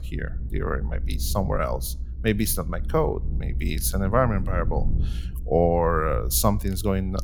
here the error might be somewhere else maybe it's not my code maybe it's an environment variable or something's going